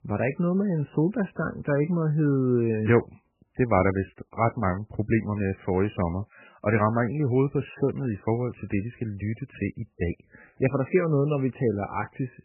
Var der ikke noget med en solbærstang, der ikke må hedde? Øh... Jo, det var der vist ret mange problemer med forrige sommer. Og det rammer egentlig hovedet på sømmet i forhold til det, vi skal lytte til i dag. Ja, for der sker jo noget, når vi taler Arktis.